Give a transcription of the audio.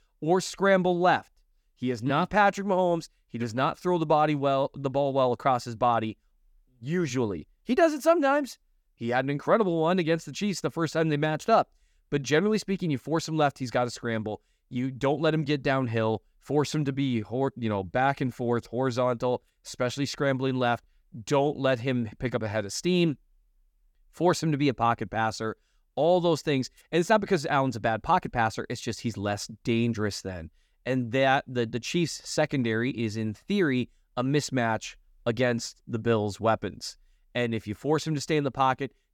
or scramble left, he is not Patrick Mahomes. He does not throw the body well, the ball well across his body. Usually, he does it sometimes he had an incredible one against the chiefs the first time they matched up but generally speaking you force him left he's got to scramble you don't let him get downhill force him to be you know back and forth horizontal especially scrambling left don't let him pick up a head of steam force him to be a pocket passer all those things and it's not because allen's a bad pocket passer it's just he's less dangerous then and that the, the chiefs secondary is in theory a mismatch against the bill's weapons and if you force him to stay in the pocket,